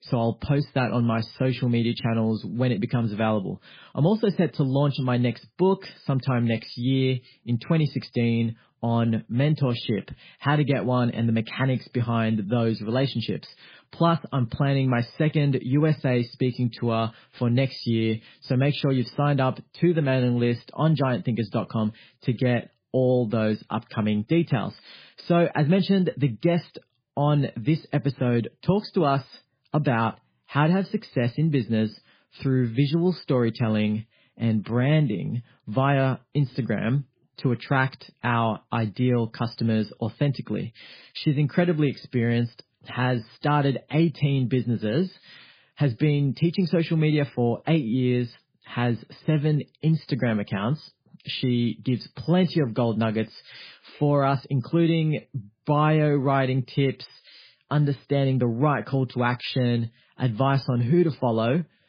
So I'll post that on my social media channels when it becomes available. I'm also set to launch my next book sometime next year in 2016. On mentorship, how to get one, and the mechanics behind those relationships. Plus, I'm planning my second USA speaking tour for next year. So make sure you've signed up to the mailing list on giantthinkers.com to get all those upcoming details. So, as mentioned, the guest on this episode talks to us about how to have success in business through visual storytelling and branding via Instagram. To attract our ideal customers authentically, she's incredibly experienced, has started 18 businesses, has been teaching social media for eight years, has seven Instagram accounts. She gives plenty of gold nuggets for us, including bio writing tips, understanding the right call to action, advice on who to follow,